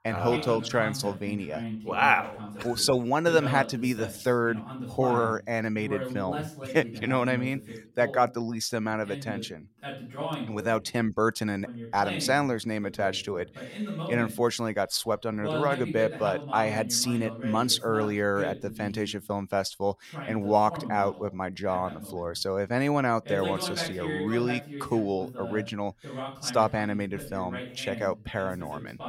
and uh, Hotel Transylvania. Wow. so, one of them had to be the third horror animated film. you know what I mean? That got the least amount of attention. And without Tim Burton and Adam Sandler's name attached to it, it unfortunately got swept under the rug a bit. But I had seen it months earlier at the Fantasia Film Festival and walked out with my jaw on the floor. So if anyone out there wants to see a really cool original stop animated film, check out Paranorman.